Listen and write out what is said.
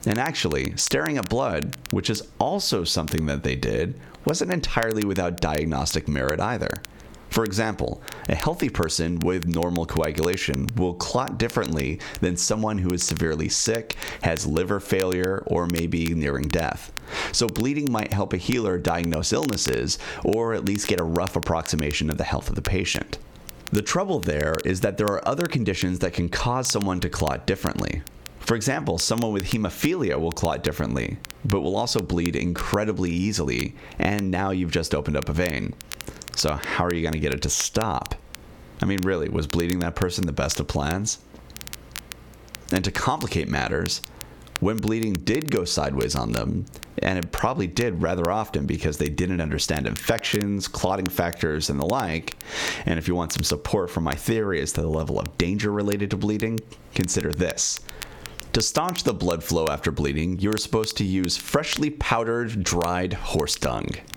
and actually staring at blood which is also something that they did wasn't entirely without diagnostic merit either. For example, a healthy person with normal coagulation will clot differently than someone who is severely sick, has liver failure or maybe nearing death. So bleeding might help a healer diagnose illnesses or at least get a rough approximation of the health of the patient. The trouble there is that there are other conditions that can cause someone to clot differently. For example, someone with hemophilia will clot differently, but will also bleed incredibly easily. And now you've just opened up a vein. So, how are you going to get it to stop? I mean, really, was bleeding that person the best of plans? And to complicate matters, when bleeding did go sideways on them, and it probably did rather often because they didn't understand infections, clotting factors, and the like, and if you want some support for my theory as to the level of danger related to bleeding, consider this to staunch the blood flow after bleeding you were supposed to use freshly powdered dried horse dung